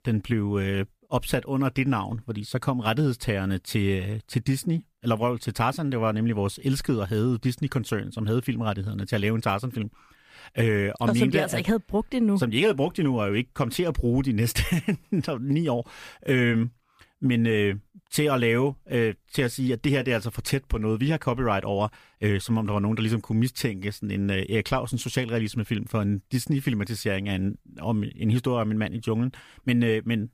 den blev... Øh, opsat under dit navn, fordi så kom rettighedstagerne til, til Disney, eller til Tarzan, det var nemlig vores elskede og hævede Disney-koncern, som havde filmrettighederne til at lave en Tarzan-film. Øh, og, og som nemt, de altså at, ikke havde brugt endnu. Som de ikke havde brugt endnu, og jo ikke kom til at bruge de næste ni år. Øh, men øh, til at lave, øh, til at sige, at det her det er altså for tæt på noget, vi har copyright over, øh, som om der var nogen, der ligesom kunne mistænke sådan en Klausens øh, socialrealisme-film for en Disney-filmatisering af en, om en historie om en mand i djunglen. Men... Øh, men